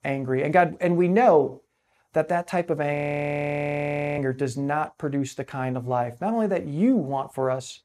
angry. And God, and we know that that type of anger does not produce the kind of life, not only that you want for us,